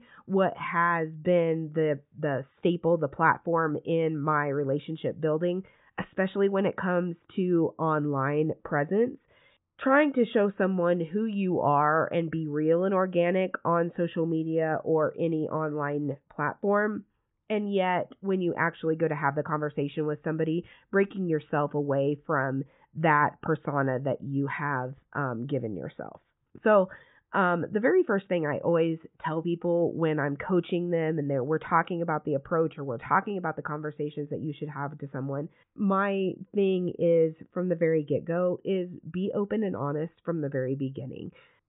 What has been the, the staple, the platform in my relationship building, especially when it comes to online presence. Trying to show someone who you are and be real and organic on social media or any online platform and yet when you actually go to have the conversation with somebody breaking yourself away from that persona that you have um, given yourself so um, the very first thing i always tell people when i'm coaching them and we're talking about the approach or we're talking about the conversations that you should have to someone my thing is from the very get-go is be open and honest from the very beginning